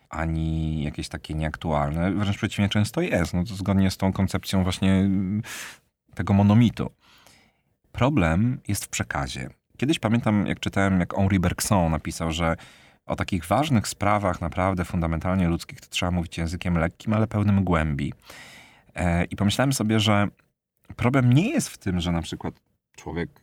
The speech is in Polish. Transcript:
ani jakieś takie nieaktualne, wręcz przeciwnie, często jest, no to zgodnie z tą koncepcją właśnie tego monomitu. Problem jest w przekazie. Kiedyś pamiętam, jak czytałem, jak Henri Bergson napisał, że o takich ważnych sprawach, naprawdę fundamentalnie ludzkich, to trzeba mówić językiem lekkim, ale pełnym głębi. I pomyślałem sobie, że problem nie jest w tym, że na przykład człowiek